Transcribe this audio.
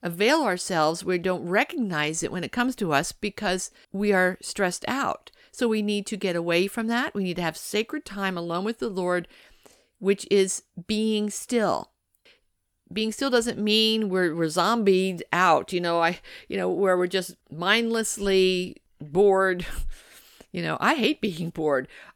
avail ourselves we don't recognize it when it comes to us because we are stressed out so we need to get away from that we need to have sacred time alone with the lord which is being still being still doesn't mean we're, we're zombies out you know i you know where we're just mindlessly bored You know, I hate being bored.